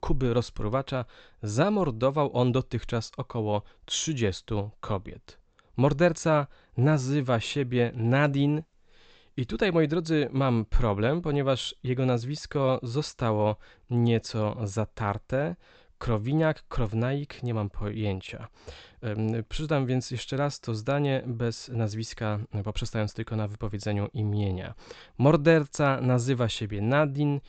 kuby Rozprówacza, zamordował on dotychczas około 30 kobiet. Morderca nazywa siebie Nadin. I tutaj, moi drodzy, mam problem, ponieważ jego nazwisko zostało nieco zatarte. Krowiniak, krownaik, nie mam pojęcia. Przeczytam więc jeszcze raz to zdanie bez nazwiska, poprzestając tylko na wypowiedzeniu imienia. Morderca nazywa siebie Nadin